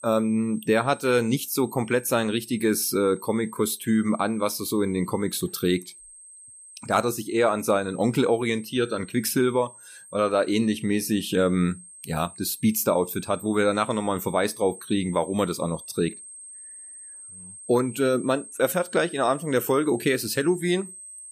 der hatte nicht so komplett sein richtiges äh, Comic-Kostüm an, was er so in den Comics so trägt. Da hat er sich eher an seinen Onkel orientiert, an Quicksilver, weil er da ähnlichmäßig ähm, ja, das Speedster-Outfit hat, wo wir danach nochmal einen Verweis drauf kriegen, warum er das auch noch trägt. Und äh, man erfährt gleich in der Anfang der Folge, okay, es ist Halloween,